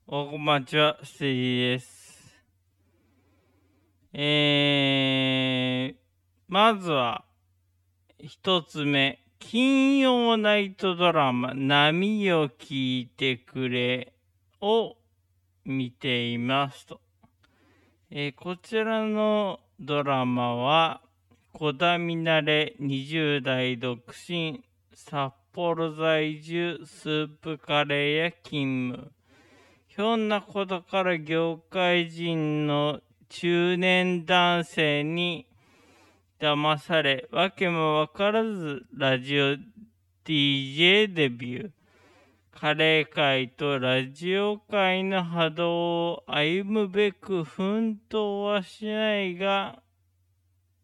おこまずは一つ目、金曜ナイトドラマ、波を聞いてくれを見ていますと、えー。こちらのドラマは、こだみ慣れ20代独身、札幌在住、スープカレーや勤務、ひょんなことから業界人の中年男性に騙され、わけも分からず、ラジオ DJ デビュー。カレー界とラジオ界の波動を歩むべく奮闘はしないが